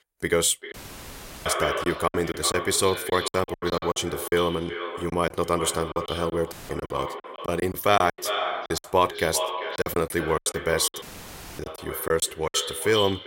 because realize that you come into this episode for example without watching the film and you might not understand what the hell we're talking about but in fact this podcast definitely works the best way that you first watch the film